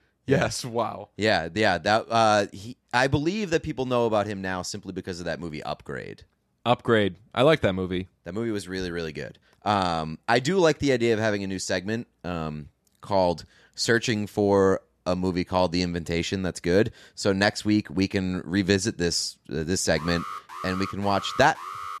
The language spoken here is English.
Yes! Wow. Yeah, yeah. That uh, he, I believe that people know about him now simply because of that movie, Upgrade. Upgrade. I like that movie. That movie was really, really good. Um I do like the idea of having a new segment um, called "Searching for a Movie" called "The Invitation." That's good. So next week we can revisit this uh, this segment and we can watch that